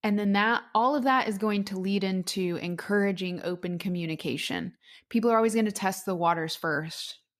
And then that, all of that is going to lead into encouraging open communication. People are always going to test the waters first